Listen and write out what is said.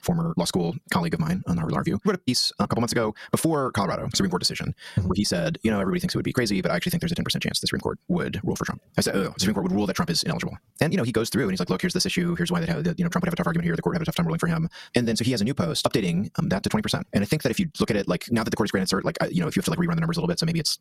former law school colleague of mine on the Harvard Law Review, he wrote a piece uh, a couple months ago before Colorado a Supreme Court decision mm-hmm. where he said, You know, everybody thinks it would be crazy, but I actually think there's a 10% chance the Supreme Court would rule for Trump. I said, The Supreme Court would rule that Trump is ineligible. And you know he goes through and he's like, look, here's this issue. Here's why that you know Trump would have a tough argument here. The court would have a tough time ruling for him. And then so he has a new post updating um, that to twenty percent. And I think that if you look at it like now that the court has granted cert, like I, you know if you have to like rerun the numbers a little bit, so maybe it's